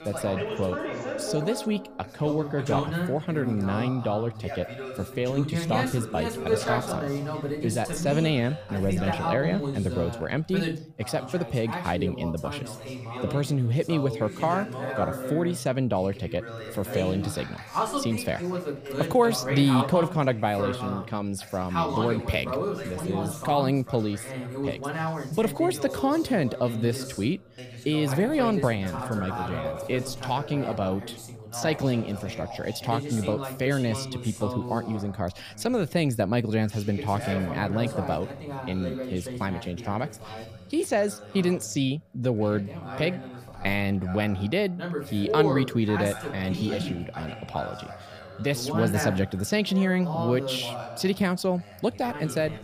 that said, quote, So this week a coworker got a $409 ticket for failing to stop his bike at a stop sign. It was at 7 a.m. in a residential area and the roads were empty, except for the pig hiding in the bushes. The person who hit me with her car got a $47 ticket for failing to signal. Seems fair. Of course, the code of conduct violation comes from the word pig. This is calling police pigs. But of course, the content of this tweet is very on brand for Michael Jans. It's talking about cycling infrastructure. It's talking about fairness to people who aren't using cars. Some of the things that Michael Jans has been talking at length about in his climate change topics, he says he didn't see the word pig. And when he did, he unretweeted it and he issued an apology. This was the subject of the sanction hearing, which city council looked at and said,